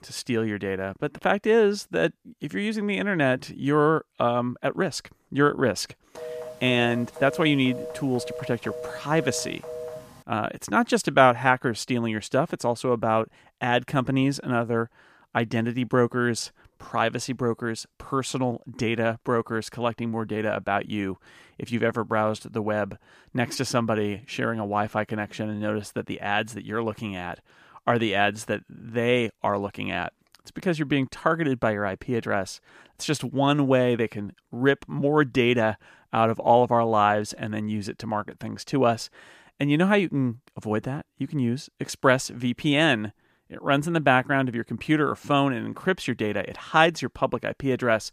To steal your data. But the fact is that if you're using the internet, you're um, at risk. You're at risk. And that's why you need tools to protect your privacy. Uh, it's not just about hackers stealing your stuff, it's also about ad companies and other identity brokers, privacy brokers, personal data brokers collecting more data about you. If you've ever browsed the web next to somebody sharing a Wi Fi connection and noticed that the ads that you're looking at, are the ads that they are looking at it's because you're being targeted by your IP address it's just one way they can rip more data out of all of our lives and then use it to market things to us and you know how you can avoid that you can use express vpn it runs in the background of your computer or phone and encrypts your data. It hides your public IP address.